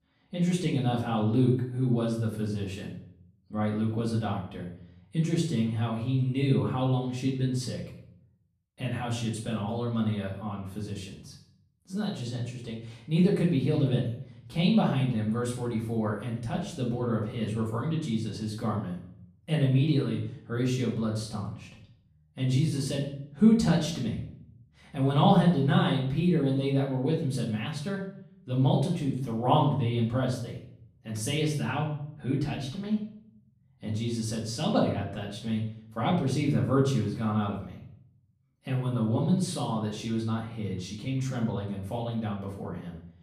Interesting enough how Luke, who was the physician, right? Luke was a doctor. Interesting how he knew how long she had been sick, and how she had spent all her money on physicians. Isn't that just interesting? Neither could be healed of any. Came behind him verse forty four and touched the border of his, referring to Jesus, his garment, and immediately her issue of blood staunched. And Jesus said, Who touched me? And when all had denied, Peter and they that were with him said, Master, the multitude thronged thee and pressed thee. And sayest thou, Who touched me? And Jesus said, Somebody hath touched me, for I perceive that virtue is gone out of me. And when the woman saw that she was not hid, she came trembling, and falling down before him,